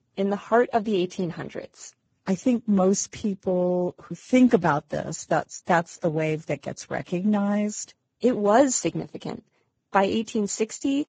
in the heart of the 1800s. I think most people who think about this, that's, that's the wave that gets recognized. It was significant. By 1860,